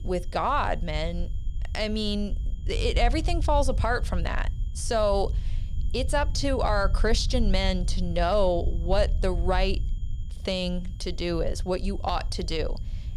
with God, men, I mean, it everything falls apart from that. So, it's up to our Christian men to know what the right. Thing to do is what you ought to do,